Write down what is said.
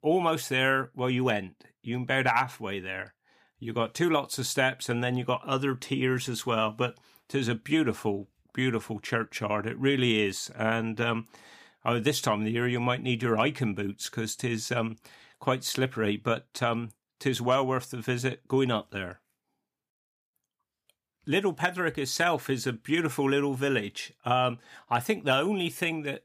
almost there. Well, you went. You're about halfway there. You've got two lots of steps, and then you've got other tiers as well. But tis a beautiful. Beautiful churchyard, it really is. And um, oh, this time of the year, you might need your Icon boots because it is um, quite slippery, but it um, is well worth the visit going up there. Little Petherick itself is a beautiful little village. Um, I think the only thing that